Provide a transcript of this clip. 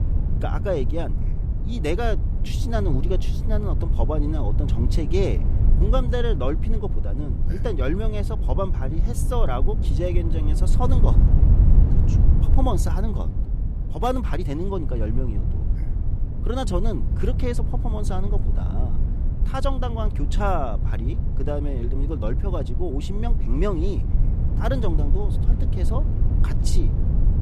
그러니까 아까 얘기한 이 내가 추진하는 우리가 추진하는 어떤 법안이나 어떤 정책에 음. 공감대를 넓히는 것보다는 네. 일단 열 명에서 법안 발의했어라고 기자회견장에서 서는 것, 그렇죠. 퍼포먼스 하는 것, 법안은 발의 되는 거니까 열 명이어도. 네. 그러나 저는 그렇게 해서 퍼포먼스 하는 것보다 음. 타 정당과 교차 발의 그 다음에 예를 들면 이걸 넓혀가지고 50명, 100명이 음. 다른 정당도 설득해서 같이